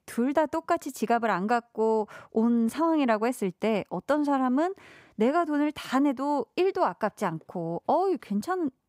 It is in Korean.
둘다 똑같이 지갑을 안 갖고 온 상황이라고 했을 때, 어떤 사람은 내가 돈을 다 내도 1도 아깝지 않고, 어유